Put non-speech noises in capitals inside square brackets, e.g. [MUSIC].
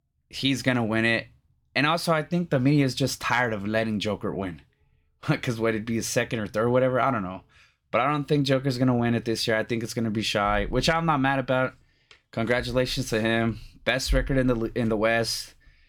he's gonna win it. And also, I think the media is just tired of letting Joker win, because [LAUGHS] whether it be a second or third, whatever, I don't know. But I don't think Joker's going to win it this year. I think it's going to be Shy, which I'm not mad about. Congratulations to him, best record in the in the West.